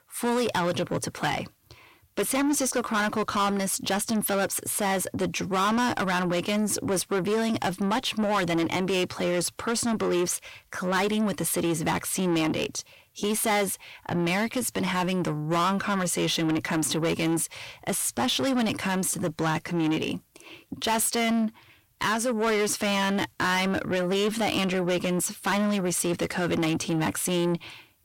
fully eligible to play. But San Francisco Chronicle columnist Justin Phillips says the drama around Wiggins was revealing of much more than an NBA player's personal beliefs colliding with the city's vaccine mandate he says america's been having the wrong conversation when it comes to wiggins especially when it comes to the black community justin as a warriors fan i'm relieved that andrew wiggins finally received the covid-19 vaccine